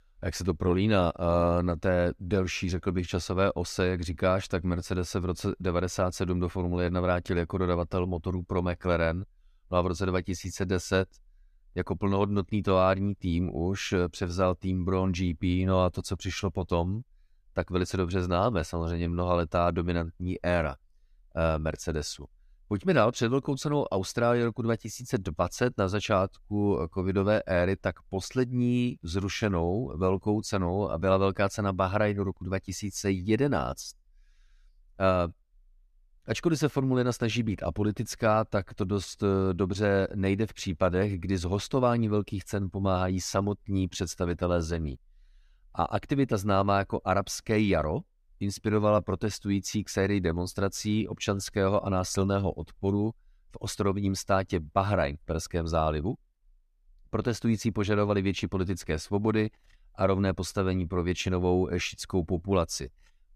Jak se to prolína na té delší řekl bych časové ose, jak říkáš, tak Mercedes se v roce 1997 do Formule 1 vrátil jako dodavatel motorů pro McLaren, no a v roce 2010 jako plnohodnotný tovární tým už převzal tým Brown GP, no a to, co přišlo potom, tak velice dobře známe, samozřejmě mnoha letá dominantní éra Mercedesu. Pojďme dál. Před velkou cenou Austrálie roku 2020 na začátku covidové éry, tak poslední zrušenou velkou cenou a byla velká cena Bahrajnu roku 2011. Ačkoliv se Formule snaží být apolitická, tak to dost dobře nejde v případech, kdy zhostování velkých cen pomáhají samotní představitelé zemí. A aktivita známá jako Arabské jaro, Inspirovala protestující k sérii demonstrací občanského a násilného odporu v ostrovním státě Bahrajn v Perském zálivu. Protestující požadovali větší politické svobody a rovné postavení pro většinovou ešickou populaci.